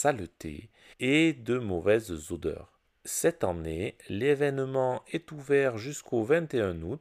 et de mauvaises odeurs. Cette année, l'événement est ouvert jusqu'au 21